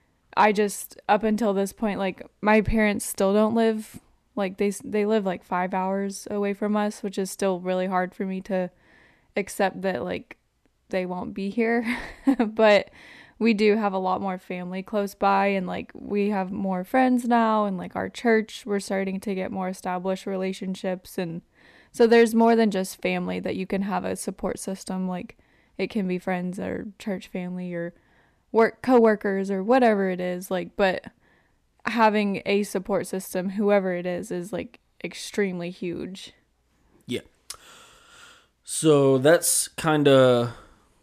i just up until this point like my parents still don't live like they they live like 5 hours away from us which is still really hard for me to accept that like they won't be here but we do have a lot more family close by, and like we have more friends now. And like our church, we're starting to get more established relationships. And so, there's more than just family that you can have a support system. Like it can be friends or church family or work co workers or whatever it is. Like, but having a support system, whoever it is, is like extremely huge. Yeah. So, that's kind of